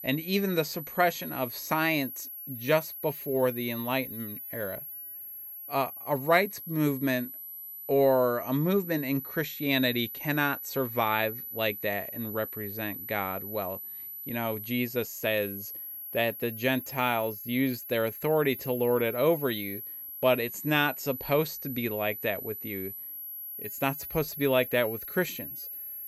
And even the suppression of science just before the Enlightenment era. Uh, a rights movement or a movement in Christianity cannot survive like that and represent God well. You know, Jesus says that the Gentiles used their authority to lord it over you, but it's not supposed to be like that with you, it's not supposed to be like that with Christians